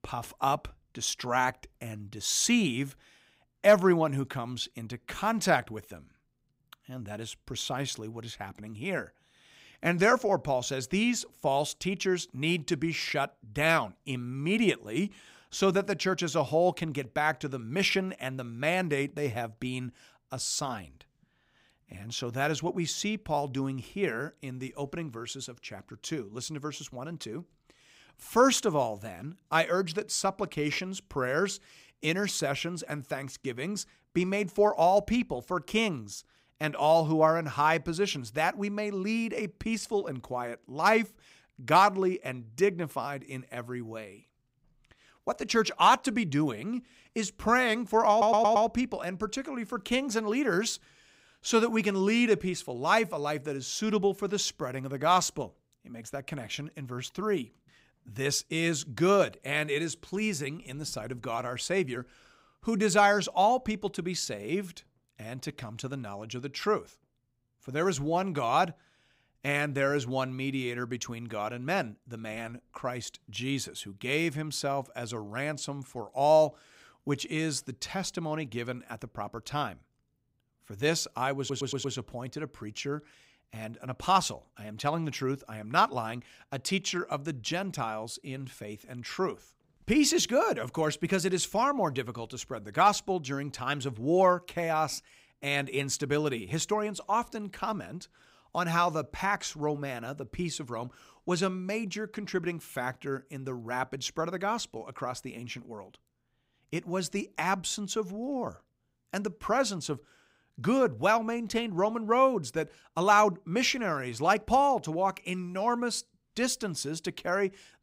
puff up. Distract and deceive everyone who comes into contact with them. And that is precisely what is happening here. And therefore, Paul says these false teachers need to be shut down immediately so that the church as a whole can get back to the mission and the mandate they have been assigned. And so that is what we see Paul doing here in the opening verses of chapter 2. Listen to verses 1 and 2. First of all, then, I urge that supplications, prayers, intercessions, and thanksgivings be made for all people, for kings and all who are in high positions, that we may lead a peaceful and quiet life, godly and dignified in every way. What the church ought to be doing is praying for all people, and particularly for kings and leaders, so that we can lead a peaceful life, a life that is suitable for the spreading of the gospel. He makes that connection in verse 3. This is good, and it is pleasing in the sight of God our Savior, who desires all people to be saved and to come to the knowledge of the truth. For there is one God, and there is one mediator between God and men, the man Christ Jesus, who gave himself as a ransom for all, which is the testimony given at the proper time. For this I was appointed a preacher. And an apostle. I am telling the truth, I am not lying, a teacher of the Gentiles in faith and truth. Peace is good, of course, because it is far more difficult to spread the gospel during times of war, chaos, and instability. Historians often comment on how the Pax Romana, the Peace of Rome, was a major contributing factor in the rapid spread of the gospel across the ancient world. It was the absence of war and the presence of Good, well maintained Roman roads that allowed missionaries like Paul to walk enormous distances to carry